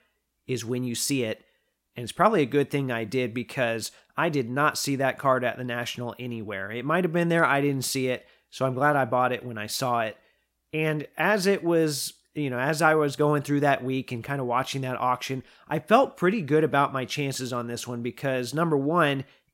is when you see it. And it's probably a good thing I did because I did not see that card at the National anywhere. It might have been there, I didn't see it. So, I'm glad I bought it when I saw it. And as it was, you know, as I was going through that week and kind of watching that auction, I felt pretty good about my chances on this one because number one,